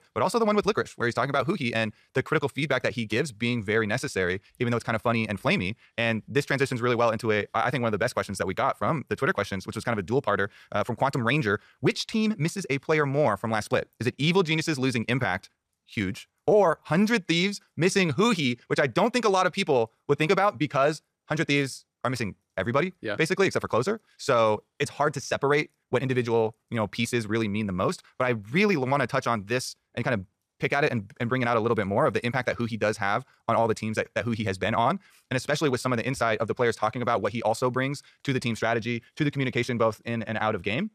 but also the one with Licorice, where he's talking about Who-He and the critical feedback that he gives being very necessary, even though it's kind of funny and flamey. And this transitions really well into a, I think one of the best questions that we got from the Twitter questions, which was kind of a dual parter uh, from Quantum Ranger: Which team misses a player more from last split? Is it Evil Geniuses losing Impact, huge, or Hundred Thieves missing who he, Which I don't think a lot of people would think about because Hundred Thieves are missing everybody, yeah, basically except for Closer. So it's hard to separate what individual you know pieces really mean the most, but I really want to touch on this and kind of pick at it and, and bring it out a little bit more of the impact that who he does have on all the teams that, that who he has been on, and especially with some of the insight of the players talking about what he also brings to the team strategy, to the communication, both in and out of game,